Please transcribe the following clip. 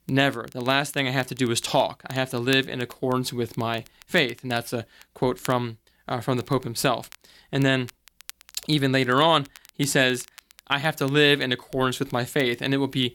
Never. The last thing I have to do is talk, I have to live in accordance with my faith. And that's a quote from, uh, from the Pope himself. And then, even later on, he says, I have to live in accordance with my faith. And it will be